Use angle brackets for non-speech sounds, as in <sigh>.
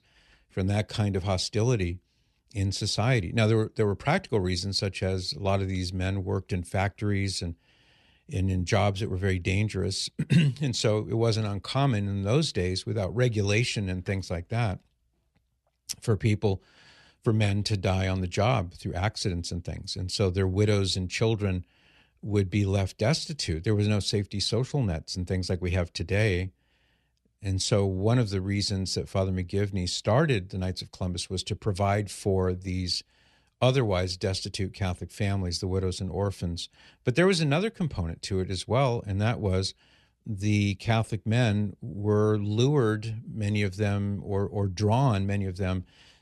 from that kind of hostility in society. Now, there were, there were practical reasons, such as a lot of these men worked in factories and, and in jobs that were very dangerous. <clears throat> and so it wasn't uncommon in those days, without regulation and things like that, for people, for men to die on the job through accidents and things. And so their widows and children would be left destitute. There was no safety social nets and things like we have today. And so, one of the reasons that Father McGivney started the Knights of Columbus was to provide for these otherwise destitute Catholic families, the widows and orphans. But there was another component to it as well, and that was the Catholic men were lured, many of them, or, or drawn, many of them,